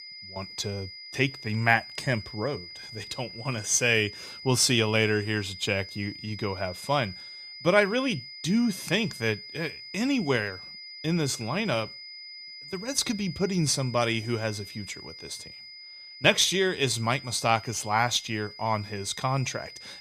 want to Take the Matt Kemp road. They don't want to say we'll see you later. Here's a check. You you go have fun, but I really do think that anywhere in this lineup, the Reds could be putting somebody who has a future with this team. Next year is Mike Moustakas' last year on his contract,